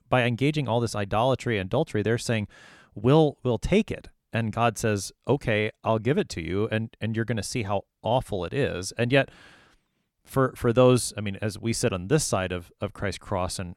by engaging all this idolatry and adultery, they're saying we'll, we'll take it. And God says, Okay, I'll give it to you and, and you're gonna see how awful it is. And yet for for those I mean, as we sit on this side of, of Christ's cross and,